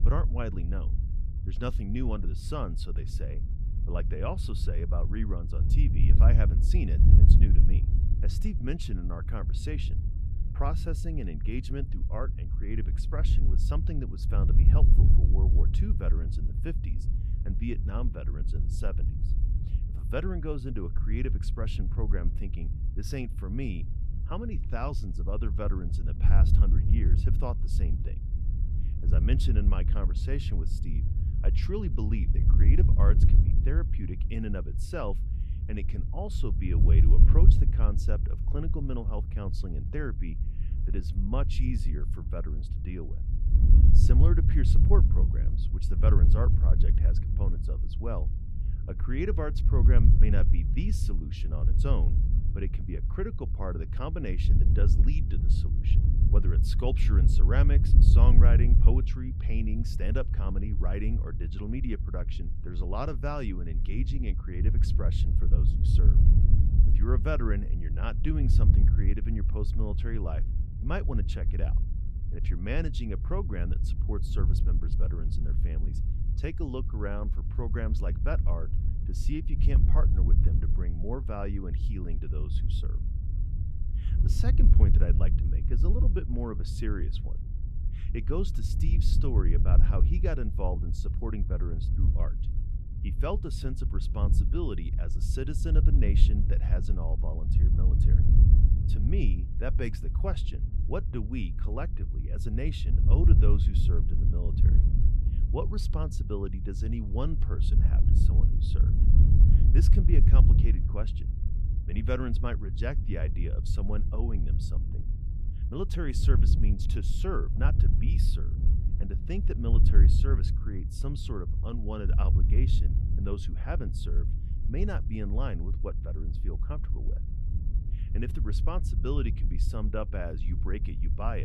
but aren't widely known. There's nothing new under the sun, so they say. But like they also say about reruns on TV, if I haven't seen it, then it's new to me. As Steve mentioned in our conversation, processing and engagement through art and creative expression was something that was found to be helpful for World War II veterans in the 50s and Vietnam veterans in the 70s. If a veteran goes into a creative expression program thinking, this ain't for me, how many thousands of other veterans in the past hundred years have thought the same thing? As I mentioned in my conversation with Steve, I truly believe that creative arts can be therapeutic in and of itself, and it can also be a way to approach the concept of clinical mental health counseling and therapy that is much easier for veterans to deal with. Similar to peer support programs, which the Veterans Art Project has components of as well, a creative arts program may not be the solution on its own, but it can be a critical part of the combination that does lead to the solution. Whether it's sculpture and ceramics, songwriting, poetry, painting, stand up comedy, writing, or digital media production, there's a lot of value in engaging in creative expression for those who served. If you're a veteran and you're not doing something creative in your post military life, you might want to check it out. And if you're managing a program that supports service members, veterans, and their families, take a look around for programs like VetArt to see if you can't partner with them to bring more value and healing to those who serve. The second point that I'd like to make is a little bit more of a serious one. It goes to Steve's story about how he got involved in supporting veterans through art. He felt a sense of responsibility as a citizen of a nation that has an all volunteer military. To me, that begs the question what do we, collectively, as a nation, owe to those who served in the military? What responsibility does any one person have to someone who served? This can be a complicated question. Many veterans might reject the idea of someone owing them something. Military service means to serve, not to be served, and to think that military service creates some sort of unwanted obligation in those who haven't served may not be in line with what veterans feel comfortable with. And if the responsibility can be summed up as you break it you buy